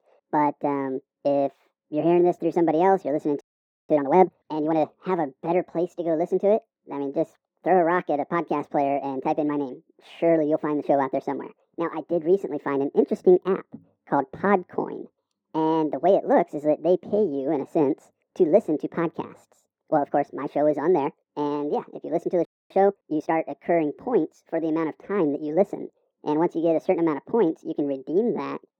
But um, if you're hearing this through somebody else, you're listening to it on the web, and you want to have a better place to go listen to it, I mean, just throw a rock at a podcast player and type in my name. Surely you'll find the show out there somewhere. Now, I did recently find an interesting app called Podcoin. And the way it looks is that they pay you, in a sense, to listen to podcasts. Well, of course, my show is on there. And yeah, if you listen to the show, you start occurring points for the amount of time that you listen. And once you get a certain amount of points, you can redeem that.